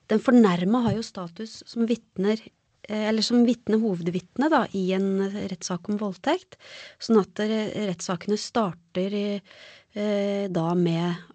den fornærma har jo status som vitner, eller som vitne hovedvitne da, i en rettssak om voldtekt. Sånn at rettssakene starter da med